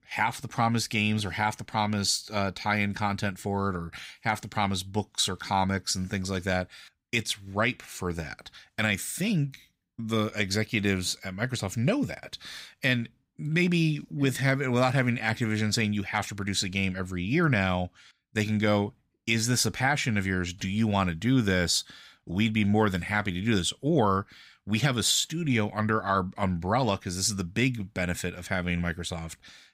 half the promised games or half the promised uh, tie in content for it or half the promised books or comics and things like that it's ripe for that and i think the executives at microsoft know that and maybe with having without having activision saying you have to produce a game every year now they can go is this a passion of yours do you want to do this we'd be more than happy to do this or we have a studio under our umbrella because this is the big benefit of having microsoft